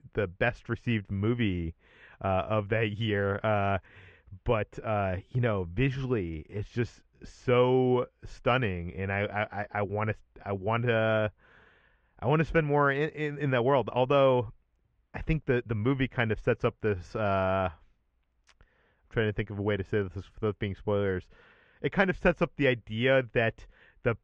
the best received movie uh, of that year uh but uh you know visually it's just so stunning and i i want to i want to I want to spend more in in, in that world. Although I think the the movie kind of sets up this. uh, I'm trying to think of a way to say this without being spoilers. It kind of sets up the idea that the